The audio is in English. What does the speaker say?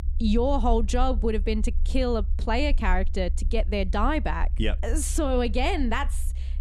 your whole job would have been to kill a player character to get their die back. Yep. So again, that's